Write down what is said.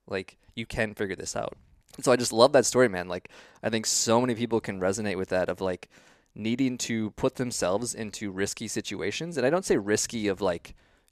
Like you can figure this out. So I just love that story, man. Like I think so many people can resonate with that of like needing to put themselves into risky situations. And I don't say risky of like